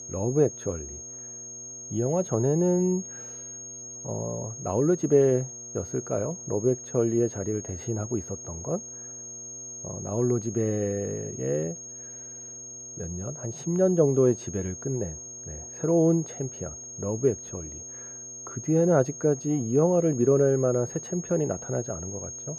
러브 액츄얼리 이 영화 전에는 어, 나홀로 지배였을까요? 러브 액츄얼리의 자리를 대신하고 있었던 건, 어, 나홀로 지배의몇 년? 한 10년 정도의 지배를 끝낸, 네, 새로운 챔피언, 러브 액츄얼리. 그 뒤에는 아직까지 이 영화를 밀어낼 만한 새 챔피언이 나타나지 않은 것 같죠?